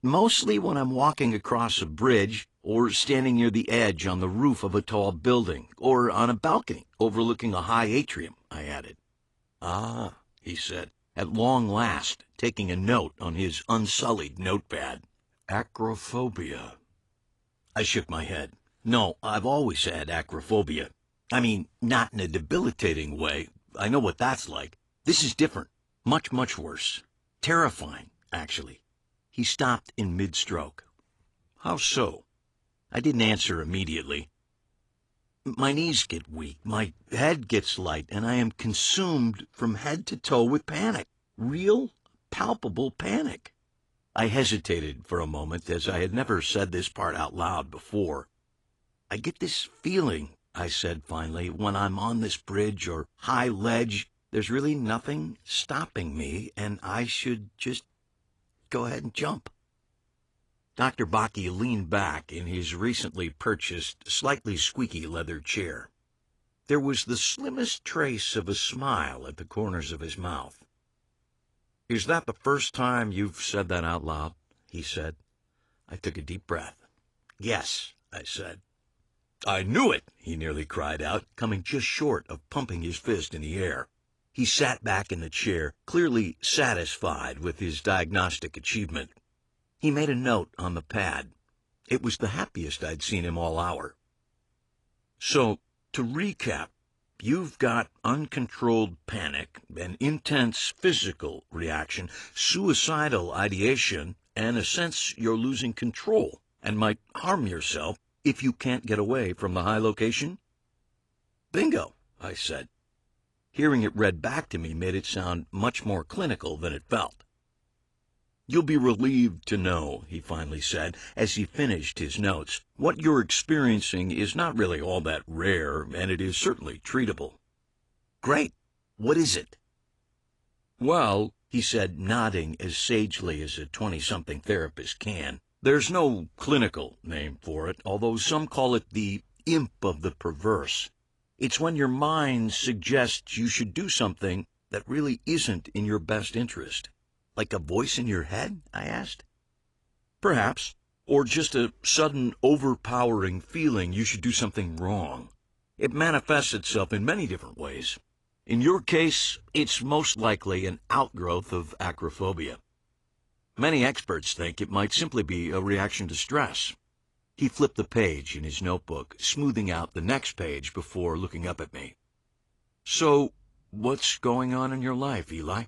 mostly when i'm walking across a bridge or standing near the edge on the roof of a tall building or on a balcony overlooking a high atrium i added ah he said at long last taking a note on his unsullied notepad Acrophobia. I shook my head. No, I've always had acrophobia. I mean, not in a debilitating way. I know what that's like. This is different. Much, much worse. Terrifying, actually. He stopped in mid stroke. How so? I didn't answer immediately. My knees get weak, my head gets light, and I am consumed from head to toe with panic. Real, palpable panic. I hesitated for a moment, as I had never said this part out loud before. "I get this feeling," I said finally, "when I'm on this bridge or high ledge, there's really nothing stopping me and I should just go ahead and jump." dr Bakke leaned back in his recently purchased slightly squeaky leather chair. There was the slimmest trace of a smile at the corners of his mouth. Is that the first time you've said that out loud? He said. I took a deep breath. Yes, I said. I knew it! He nearly cried out, coming just short of pumping his fist in the air. He sat back in the chair, clearly satisfied with his diagnostic achievement. He made a note on the pad. It was the happiest I'd seen him all hour. So, to recap, You've got uncontrolled panic, an intense physical reaction, suicidal ideation, and a sense you're losing control and might harm yourself if you can't get away from the high location? Bingo, I said. Hearing it read back to me made it sound much more clinical than it felt. You'll be relieved to know, he finally said as he finished his notes. What you're experiencing is not really all that rare, and it is certainly treatable. Great! What is it? Well, he said, nodding as sagely as a 20 something therapist can, there's no clinical name for it, although some call it the imp of the perverse. It's when your mind suggests you should do something that really isn't in your best interest. Like a voice in your head? I asked. Perhaps, or just a sudden overpowering feeling you should do something wrong. It manifests itself in many different ways. In your case, it's most likely an outgrowth of acrophobia. Many experts think it might simply be a reaction to stress. He flipped the page in his notebook, smoothing out the next page before looking up at me. So, what's going on in your life, Eli?